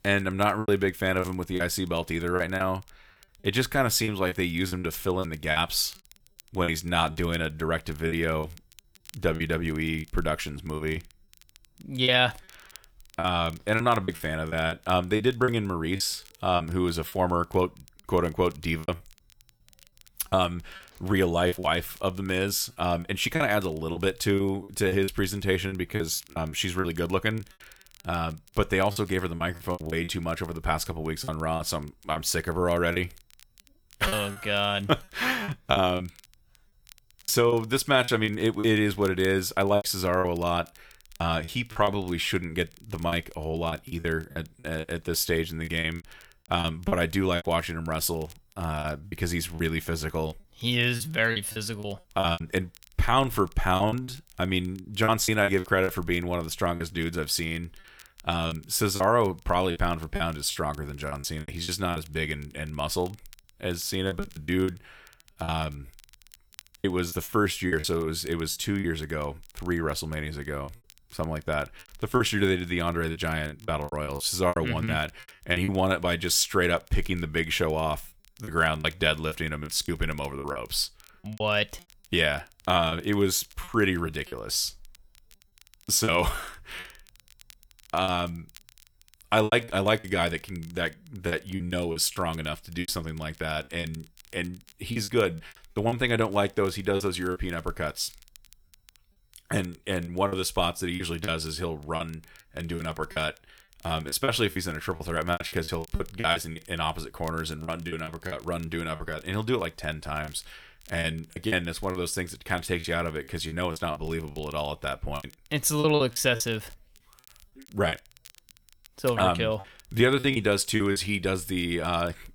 And I'm not really a big fan of him with the IC belt either right now. It just kinda seems like they use him to fill in the gaps when he's not doing a direct to video WWE productions movie. Yeah. Um, and I'm not a big fan of that. Um, they did bring in Maurice, um, who is a former quote quote unquote diva um, real life wife of the Miz. Um, and she kind of adds a little bit to to his presentation because um, she's really good looking. Uh, but they also gave her the microphone way too much over the past couple weeks on Raw, so'm I'm, I'm sick of her already. Oh God. um, so this match, I mean it, it is what it is. I like Cesaro a lot. Uh, he probably shouldn't get the mic a whole lot either at at, at this stage in the game, um, but I do like watching him wrestle uh, because he's really physical. He is very physical. Um, and pound for pound, I mean, John Cena, I give credit for being one of the strongest dudes I've seen. Um, Cesaro probably pound for pound is stronger than John Cena. He's just not as big and, and muscled as Cena. But the dude, um, it was the first year, so it was it was two years ago, three WrestleManias ago something like that. The first year they did the Andre the Giant Battle Royal, Cesaro mm-hmm. won that, and he won it by just straight up picking the big show off the ground like deadlifting him and scooping him over the ropes. What? Yeah. Uh, it was pretty ridiculous. So um I like I like a guy that can that that you know is strong enough to do something like that and and he's good. The one thing I don't like though is he does those European uppercuts. And, and one of the spots that he usually does is he'll run and do an uppercut, um, especially if he's in a triple threat match, because he'll put guys in, in opposite corners and run do an uppercut, run do an uppercut, and he'll do it like 10 times. and again, it's one of those things that kind of takes you out of it because you know it's not believable at all at that point. it's a little excessive. right. it's overkill. Um, the other thing he does too is he does the